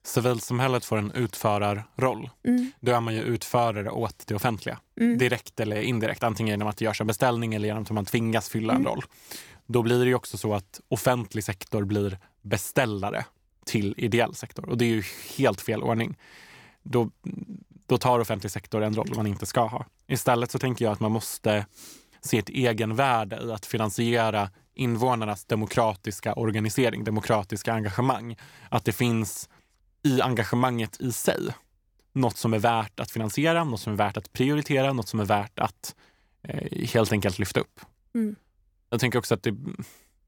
civilsamhället får en utförarroll, mm. då är man ju utförare åt det offentliga. Mm. Direkt eller indirekt, antingen genom att göra görs en beställning eller genom att man tvingas fylla mm. en roll. Då blir det ju också så att offentlig sektor blir beställare till ideell sektor och det är ju helt fel ordning. Då, då tar offentlig sektor en roll man inte ska ha. Istället så tänker jag att man måste se ett egen värde i att finansiera invånarnas demokratiska organisering, demokratiska engagemang. Att det finns i engagemanget i sig något som är värt att finansiera, något som är värt att prioritera, något som är värt att eh, helt enkelt lyfta upp. Mm. Jag tänker också att det,